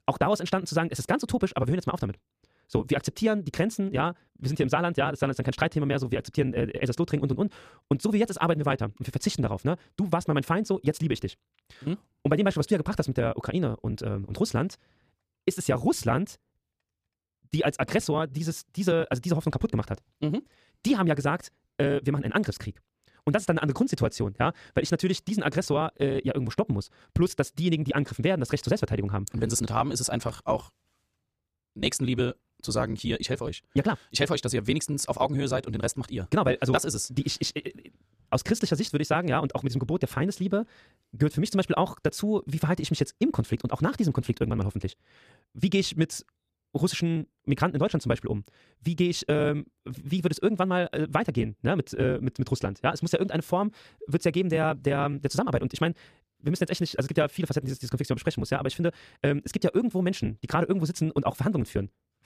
auch daraus entstanden, zu sagen, es ist ganz utopisch, aber wir hören jetzt mal auf damit. So, wir akzeptieren die Grenzen, ja. Wir sind hier im Saarland, ja. Das Saarland ist dann kein Streitthema mehr. So, wir akzeptieren äh, Elsass-Lothringen und, und, und. Und so wie jetzt ist, arbeiten wir weiter. Und wir verzichten darauf, ne? Du warst mal mein Feind, so, jetzt liebe ich dich. Mhm. Und bei dem Beispiel, was du ja gebracht hast mit der Ukraine und, ähm, und Russland, ist es ja Russland, die als Aggressor dieses, diese, also diese Hoffnung kaputt gemacht hat. Mhm. Die haben ja gesagt, wir machen einen Angriffskrieg und das ist dann eine andere Grundsituation, ja, weil ich natürlich diesen Aggressor äh, ja irgendwo stoppen muss. Plus, dass diejenigen, die angegriffen werden, das Recht zur Selbstverteidigung haben. Und wenn sie es nicht haben, ist es einfach auch Nächstenliebe, zu sagen: Hier, ich helfe euch. Ja klar. Ich helfe euch, dass ihr wenigstens auf Augenhöhe seid und den Rest macht ihr. Genau, weil also das ist es. Die ich ich, ich, ich aus christlicher Sicht würde ich sagen, ja, und auch mit diesem Gebot der Feindesliebe gehört für mich zum Beispiel auch dazu, wie verhalte ich mich jetzt im Konflikt und auch nach diesem Konflikt irgendwann mal hoffentlich? Wie gehe ich mit russischen Migranten in Deutschland zum Beispiel um? Wie gehe ich, äh, wie würde es irgendwann mal äh, weitergehen ne, mit, äh, mit, mit Russland? Ja, es muss ja irgendeine Form, wird es ja geben, der, der, der Zusammenarbeit. Und ich meine, wir müssen jetzt echt nicht, also es gibt ja viele Facetten dieses, dieses Konflikts, die man besprechen muss, ja, aber ich finde, ähm, es gibt ja irgendwo Menschen, die gerade irgendwo sitzen und auch Verhandlungen führen,